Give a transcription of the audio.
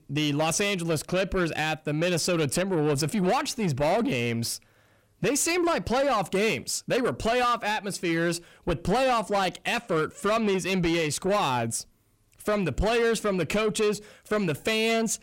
the los angeles clippers at the minnesota timberwolves if you watch these ball games they seemed like playoff games they were playoff atmospheres with playoff like effort from these nba squads from the players from the coaches from the fans